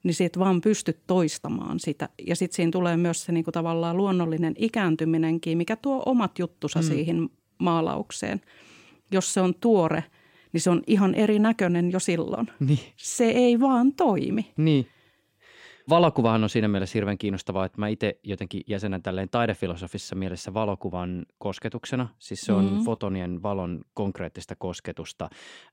niin siitä vaan pystyt toistamaan sitä. Ja sitten siinä tulee myös se niinku tavallaan luonnollinen ikääntyminenkin, mikä tuo omat juttunsa mm. siihen maalaukseen. Jos se on tuore... Niin se on ihan erinäköinen jo silloin. Niin. Se ei vaan toimi. Niin. Valokuvahan on siinä mielessä hirveän kiinnostavaa, että mä itse jotenkin jäsenen tälleen taidefilosofissa mielessä valokuvan kosketuksena. Siis se on mm-hmm. fotonien valon konkreettista kosketusta.